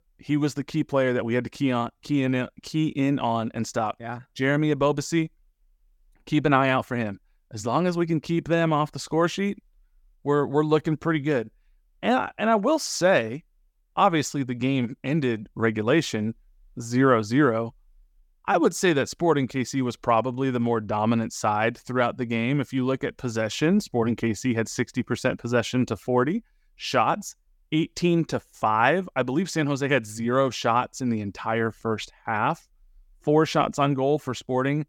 He was the key player that we had to key on, key in, key in on, and stop. Yeah. Jeremy Abobasi Keep an eye out for him. As long as we can keep them off the score sheet, we're we're looking pretty good. And I, and I will say obviously the game ended regulation 0-0 zero, zero. i would say that sporting kc was probably the more dominant side throughout the game if you look at possession sporting kc had 60% possession to 40 shots 18 to 5 i believe san jose had zero shots in the entire first half four shots on goal for sporting